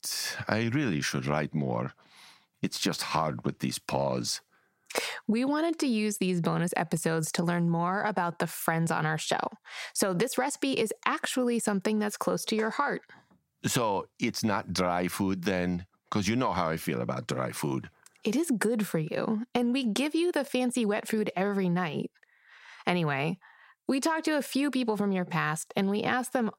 I really should write more. It's just hard with these paws. We wanted to use these bonus episodes to learn more about the friends on our show. So, this recipe is actually something that's close to your heart. So, it's not dry food then? Because you know how I feel about dry food. It is good for you, and we give you the fancy wet food every night. Anyway, we talked to a few people from your past and we asked them